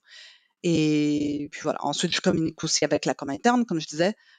Et puis voilà. Ensuite, je communique aussi avec la com interne, comme je disais,